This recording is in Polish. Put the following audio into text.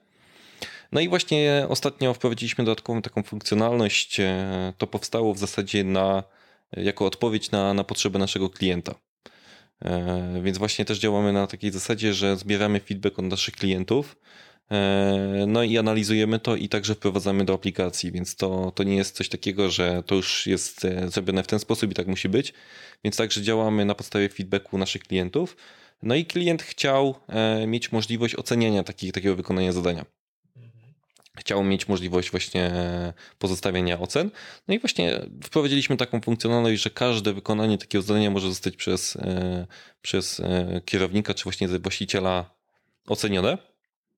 No i właśnie ostatnio wprowadziliśmy dodatkową taką funkcjonalność. To powstało w zasadzie na, jako odpowiedź na, na potrzeby naszego klienta. Więc właśnie też działamy na takiej zasadzie, że zbieramy feedback od naszych klientów, no i analizujemy to, i także wprowadzamy do aplikacji, więc to, to nie jest coś takiego, że to już jest zrobione w ten sposób i tak musi być. Więc także działamy na podstawie feedbacku naszych klientów. No i klient chciał mieć możliwość oceniania taki, takiego wykonania zadania. Chciał mieć możliwość właśnie pozostawienia ocen. No i właśnie wprowadziliśmy taką funkcjonalność, że każde wykonanie takiego zadania może zostać przez, przez kierownika czy właśnie właściciela ocenione.